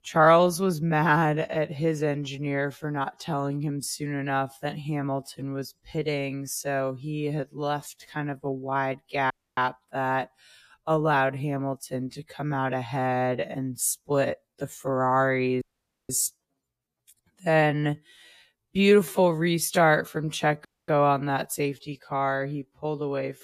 charles was mad at his engineer for not telling him soon enough that hamilton was pitting so he had left kind of a wide gap that allowed hamilton to come out ahead and split the ferraris then beautiful restart from checo on that safety car he pulled away